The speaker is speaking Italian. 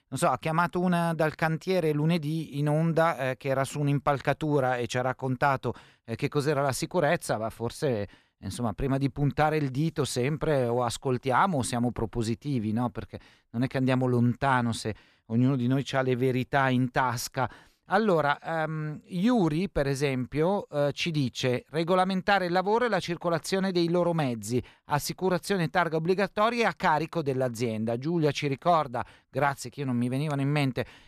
Non so, ha chiamato una dal cantiere lunedì in onda eh, che era su un'impalcatura e ci ha raccontato eh, che cos'era la sicurezza, ma forse insomma prima di puntare il dito sempre o ascoltiamo o siamo propositivi no? perché non è che andiamo lontano se ognuno di noi ha le verità in tasca allora Iuri um, per esempio uh, ci dice regolamentare il lavoro e la circolazione dei loro mezzi assicurazione e targa obbligatoria a carico dell'azienda Giulia ci ricorda, grazie che io non mi venivano in mente